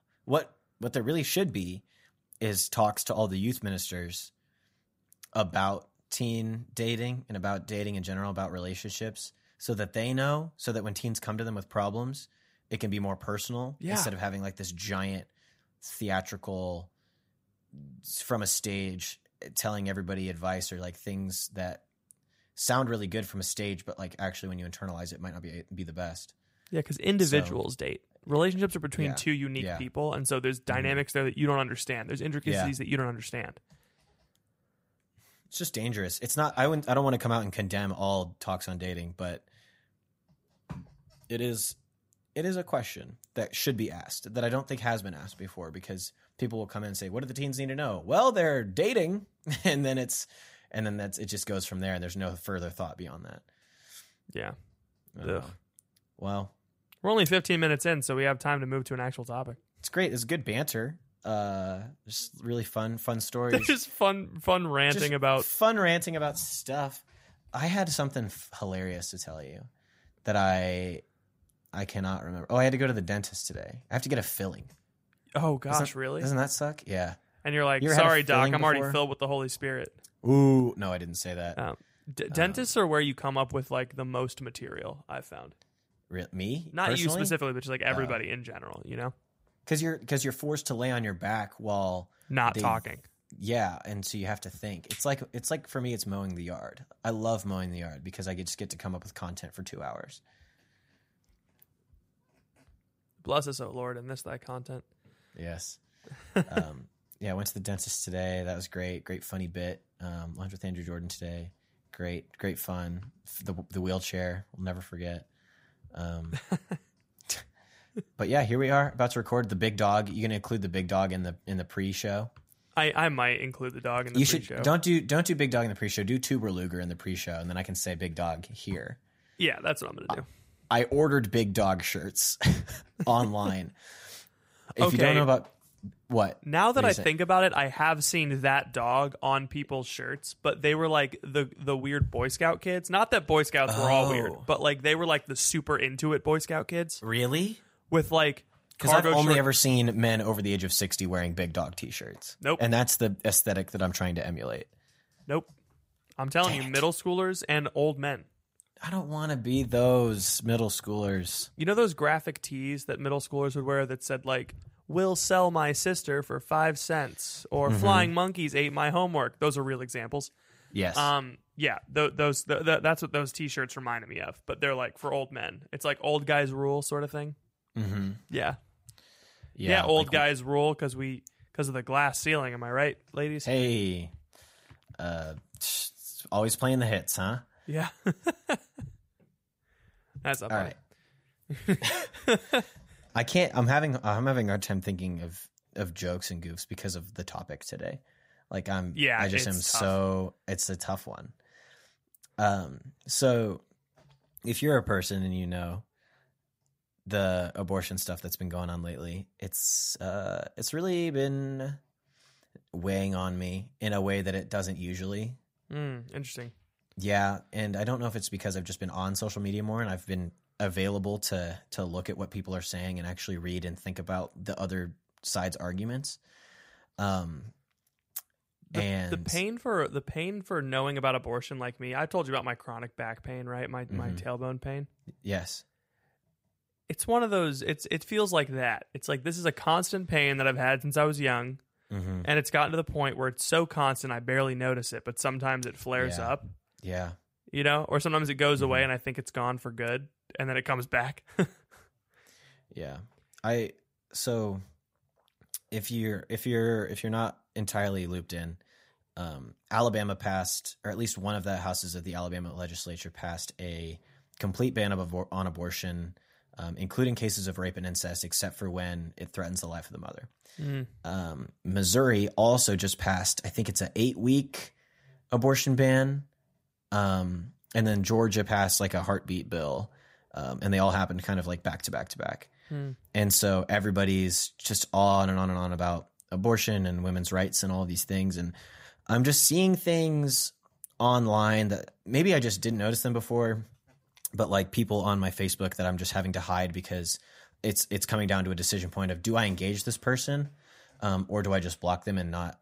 what what there really should be is talks to all the youth ministers about teen dating and about dating in general about relationships so that they know so that when teens come to them with problems it can be more personal yeah. instead of having like this giant theatrical from a stage telling everybody advice or like things that sound really good from a stage but like actually when you internalize it, it might not be be the best Yeah cuz individuals so, date relationships are between yeah, two unique yeah. people and so there's dynamics mm-hmm. there that you don't understand there's intricacies yeah. that you don't understand it's just dangerous. It's not. I wouldn't, I don't want to come out and condemn all talks on dating, but it is. It is a question that should be asked that I don't think has been asked before because people will come in and say, "What do the teens need to know?" Well, they're dating, and then it's, and then that's. It just goes from there, and there's no further thought beyond that. Yeah. Ugh. Well, we're only fifteen minutes in, so we have time to move to an actual topic. It's great. It's good banter. Uh, just really fun, fun stories. Just fun, fun ranting just about fun ranting about stuff. I had something f- hilarious to tell you, that I, I cannot remember. Oh, I had to go to the dentist today. I have to get a filling. Oh gosh, Isn't that, really? Doesn't that suck? Yeah. And you're like, you sorry, doc, I'm before? already filled with the Holy Spirit. Ooh, no, I didn't say that. Um, d- dentists um, are where you come up with like the most material I've found. Me, not personally? you specifically, but just like everybody uh, in general, you know cause you're because you're forced to lay on your back while not they, talking, yeah, and so you have to think it's like it's like for me, it's mowing the yard, I love mowing the yard because I could just get to come up with content for two hours. bless us, oh Lord, and this thy content, yes, um yeah, I went to the dentist today, that was great, great funny bit, um lunch with Andrew Jordan today, great, great fun the, the wheelchair we'll never forget um But yeah, here we are. About to record the big dog. You are going to include the big dog in the in the pre-show? I, I might include the dog in the you pre-show. Should, don't do not do big dog in the pre-show. Do Tuberluger in the pre-show and then I can say big dog here. Yeah, that's what I'm going to do. Uh, I ordered big dog shirts online. if okay. you don't know about what? Now that what I saying? think about it, I have seen that dog on people's shirts, but they were like the the weird boy scout kids. Not that boy scouts oh. were all weird, but like they were like the super into it boy scout kids. Really? With, like, because I've only shorts. ever seen men over the age of 60 wearing big dog t shirts. Nope. And that's the aesthetic that I'm trying to emulate. Nope. I'm telling Dang. you, middle schoolers and old men. I don't want to be those middle schoolers. You know, those graphic tees that middle schoolers would wear that said, like, we'll sell my sister for five cents or mm-hmm. flying monkeys ate my homework. Those are real examples. Yes. Um, yeah, th- those, th- th- that's what those t shirts reminded me of. But they're like for old men, it's like old guys rule sort of thing. Mm-hmm. Yeah. yeah, yeah. Old like guys rule because we because of the glass ceiling. Am I right, ladies? Hey, Uh always playing the hits, huh? Yeah. That's a all point. right. I can't. I am having I am having a hard time thinking of of jokes and goofs because of the topic today. Like I am, yeah. I just it's am tough. so. It's a tough one. Um. So, if you are a person and you know. The abortion stuff that's been going on lately—it's uh—it's really been weighing on me in a way that it doesn't usually. Mm, interesting. Yeah, and I don't know if it's because I've just been on social media more, and I've been available to to look at what people are saying and actually read and think about the other side's arguments. Um, the, and the pain for the pain for knowing about abortion, like me, I told you about my chronic back pain, right? My mm-hmm. my tailbone pain. Yes. It's one of those. It's it feels like that. It's like this is a constant pain that I've had since I was young, mm-hmm. and it's gotten to the point where it's so constant I barely notice it. But sometimes it flares yeah. up. Yeah. You know, or sometimes it goes mm-hmm. away and I think it's gone for good, and then it comes back. yeah, I. So if you're if you're if you're not entirely looped in, um, Alabama passed, or at least one of the houses of the Alabama legislature passed a complete ban of avor- on abortion. Um, including cases of rape and incest, except for when it threatens the life of the mother. Mm-hmm. Um, Missouri also just passed, I think it's an eight week abortion ban. Um, and then Georgia passed like a heartbeat bill. Um, and they all happened kind of like back to back to back. Mm-hmm. And so everybody's just on and on and on about abortion and women's rights and all of these things. And I'm just seeing things online that maybe I just didn't notice them before. But like people on my Facebook that I'm just having to hide because it's it's coming down to a decision point of do I engage this person um, or do I just block them and not